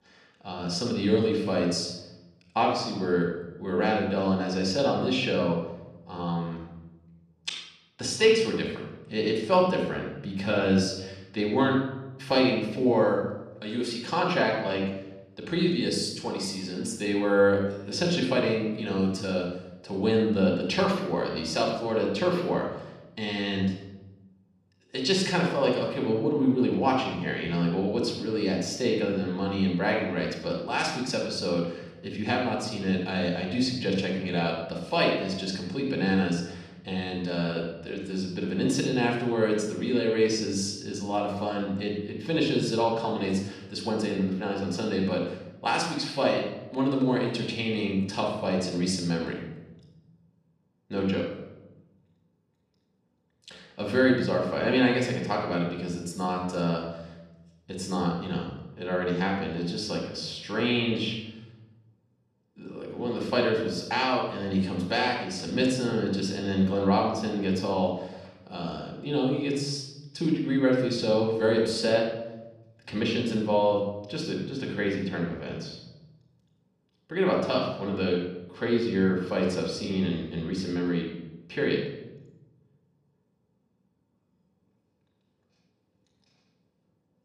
Uh, some of the early fights obviously were, were rather dull. And as I said on this show, um, the stakes were different. It, it felt different because they weren't fighting for a UFC contract like the previous 20 seasons. They were essentially fighting, you know, to, to win the, the turf war, the South Florida turf war. And, it just kind of felt like, okay, well what are we really watching here? You know like, well what's really at stake other than money and bragging rights? But last week's episode, if you have not seen it, I, I do suggest checking it out. The fight is just complete bananas, and uh, there, there's a bit of an incident afterwards. The relay race is, is a lot of fun. It, it finishes, it all culminates this Wednesday and then the finales on Sunday. But last week's fight, one of the more entertaining, tough fights in recent memory. No joke. A very bizarre fight. I mean, I guess I could talk about it because it's not uh it's not, you know, it already happened. It's just like a strange like one of the fighters was out and then he comes back and he submits him. And it just and then Glenn Robinson gets all uh, you know, he gets to a degree rightfully so, very upset. The commission's involved. Just a just a crazy turn of events. Forget about tough, one of the crazier fights I've seen in, in recent memory, period.